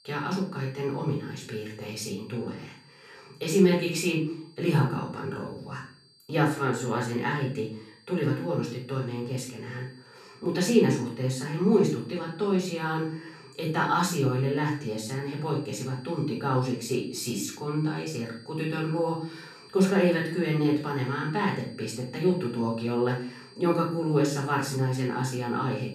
asukkaiden ominaispiirteisiin tulee. Esimerkiksi lihakaupan rouva. Ja Fransuasin äiti tulivat huonosti toimeen keskenään, mutta siinä suhteessa he muistuttivat toisiaan, että asioille lähtiessään he poikkesivat tuntikausiksi siskon tai serkkutytön luo, koska eivät kyenneet panemaan päätepistettä juttutuokiolle, jonka kuluessa varsinaisen asian